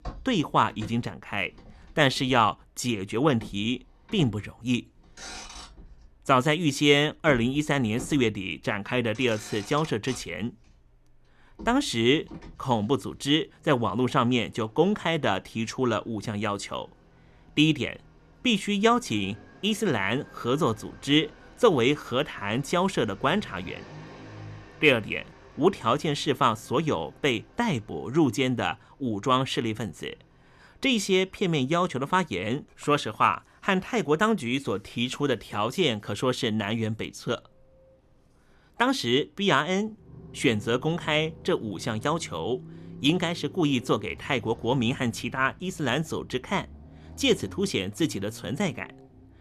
对话已经展开，但是要解决问题并不容易。早在预先2013年四月底展开的第二次交涉之前，当时恐怖组织在网络上面就公开的提出了五项要求：第一点，必须邀请伊斯兰合作组织作为和谈交涉的观察员；第二点，无条件释放所有被逮捕入监的武装势力分子。这些片面要求的发言，说实话，和泰国当局所提出的条件可说是南辕北辙。当时，B R N 选择公开这五项要求，应该是故意做给泰国国民和其他伊斯兰组织看，借此凸显自己的存在感